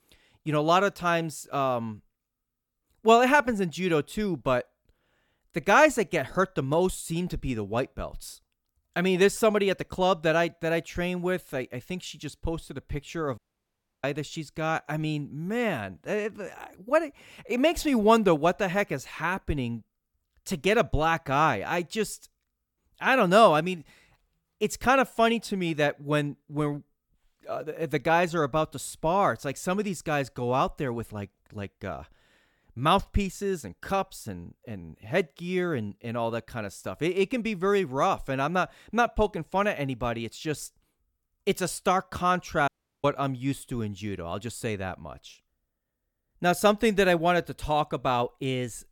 you know, a lot of times. um, Well, it happens in judo too, but. The guys that get hurt the most seem to be the white belts. I mean, there's somebody at the club that I that I train with. I, I think she just posted a picture of eye that she's got. I mean, man, what it makes me wonder what the heck is happening to get a black eye. I just, I don't know. I mean, it's kind of funny to me that when when uh, the, the guys are about to spar, it's like some of these guys go out there with like like. uh mouthpieces and cups and, and headgear and, and all that kind of stuff. It, it can be very rough and I'm not I'm not poking fun at anybody. It's just it's a stark contrast what I'm used to in Judo. I'll just say that much. Now something that I wanted to talk about is